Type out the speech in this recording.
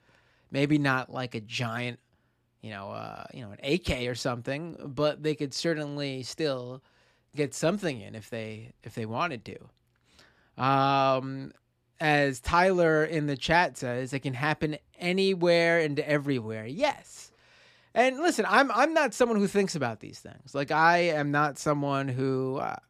maybe not like a giant you know uh, you know an ak or something but they could certainly still get something in if they if they wanted to um as tyler in the chat says it can happen anywhere and everywhere yes and listen i'm i'm not someone who thinks about these things like i am not someone who